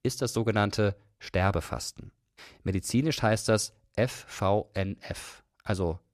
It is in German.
ist das sogenannte Sterbefasten. Medizinisch heißt das FVNF, also